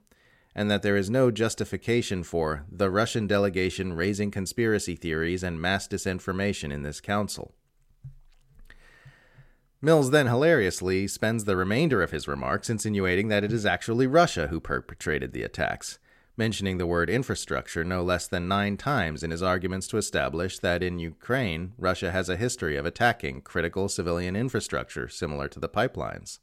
and that there is no justification for the Russian delegation raising conspiracy theories and mass disinformation in this council. Mills then hilariously spends the remainder of his remarks insinuating that it is actually Russia who perpetrated the attacks, mentioning the word infrastructure no less than nine times in his arguments to establish that in Ukraine, Russia has a history of attacking critical civilian infrastructure similar to the pipelines.